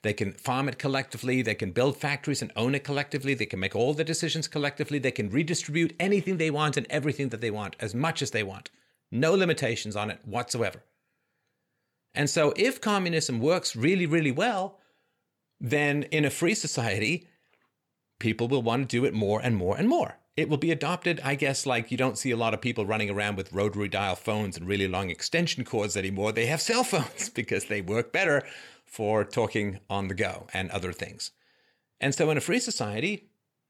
They can farm it collectively. They can build factories and own it collectively. They can make all the decisions collectively. They can redistribute anything they want and everything that they want as much as they want. No limitations on it whatsoever. And so, if communism works really, really well, then in a free society, people will want to do it more and more and more. It will be adopted, I guess, like you don't see a lot of people running around with rotary dial phones and really long extension cords anymore. They have cell phones because they work better for talking on the go and other things. And so, in a free society,